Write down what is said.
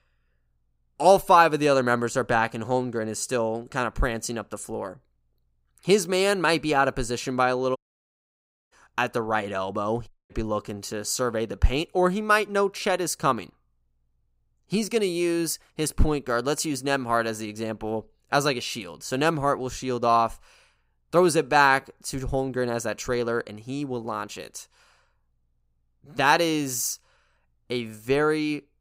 all five of the other members are back, and Holmgren is still kind of prancing up the floor. His man might be out of position by a little at the right elbow. He might be looking to survey the paint, or he might know Chet is coming. He's going to use his point guard. Let's use Nemhart as the example, as like a shield. So Nemhart will shield off, throws it back to Holmgren as that trailer, and he will launch it. That is a very.